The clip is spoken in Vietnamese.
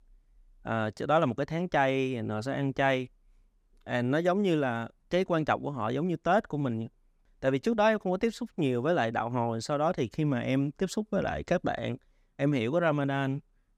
À, đó là một cái tháng chay, nó sẽ ăn chay. And nó giống như là cái quan trọng của họ giống như Tết của mình. Tại vì trước đó em không có tiếp xúc nhiều với lại đạo hồi, sau đó thì khi mà em tiếp xúc với lại các bạn, em hiểu của Ramadan.